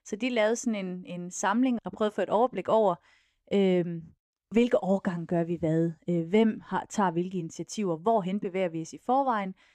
Så de lavede sådan en, en samling og prøvede at få et overblik over, øh, hvilke årgang gør vi hvad, øh, hvem har, tager hvilke initiativer, hvorhen bevæger vi os i forvejen.